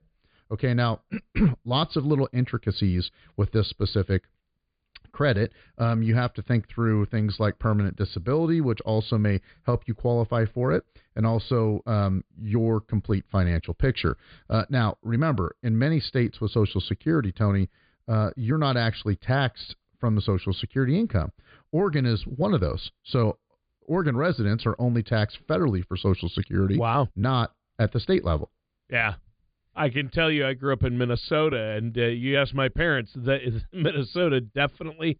Okay, now lots of little intricacies with this specific credit. Um, you have to think through things like permanent disability, which also may help you qualify for it, and also um, your complete financial picture. Uh, now remember, in many states with Social Security, Tony, uh, you're not actually taxed from the Social Security income. Oregon is one of those. So. Oregon residents are only taxed federally for Social Security. Wow! Not at the state level. Yeah, I can tell you, I grew up in Minnesota, and uh, you asked my parents that Minnesota definitely